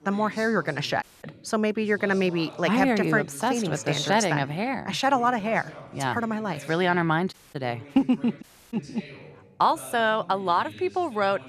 the more hair you're going to shed. So maybe you're going to maybe like I have are different you obsessed cleaning with standards. The shedding though. of hair. I shed a lot of hair. Yeah. It's part of my life. It's Really on our mind today. also, a lot of people wrote